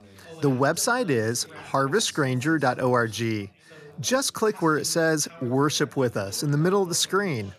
The website is harvestgranger.org. Just click where it says "Worship with us" in the middle of the screen.